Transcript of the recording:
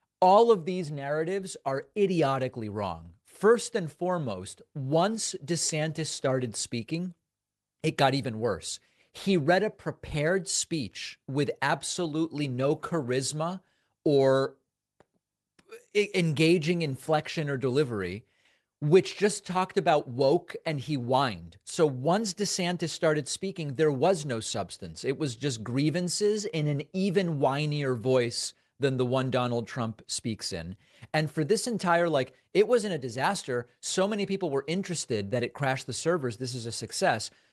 all of these narratives are idiotically wrong first and foremost once desantis started speaking it got even worse he read a prepared speech with absolutely no charisma or Engaging inflection or delivery, which just talked about woke and he whined. So once DeSantis started speaking, there was no substance. It was just grievances in an even whinier voice than the one Donald Trump speaks in. And for this entire, like, it wasn't a disaster. So many people were interested that it crashed the servers. This is a success.